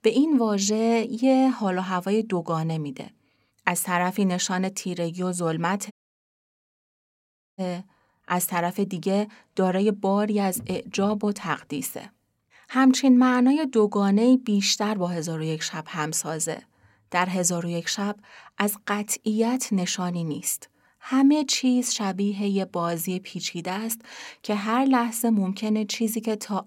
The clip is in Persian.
به این واژه یه حال و هوای دوگانه میده از طرفی نشان تیرگی و ظلمت از طرف دیگه دارای باری از اعجاب و تقدیسه همچین معنای دوگانه بیشتر با هزار و یک شب همسازه. در هزار و یک شب از قطعیت نشانی نیست. همه چیز شبیه یه بازی پیچیده است که هر لحظه ممکنه چیزی که تا